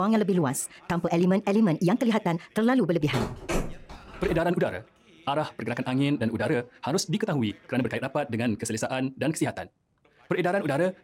yang lebih luas tanpa elemen-elemen yang kelihatan terlalu berlebihan peredaran udara, arah pergerakan angin dan udara harus diketahui kerana berkait rapat dengan keselesaan dan kesihatan. Peredaran udara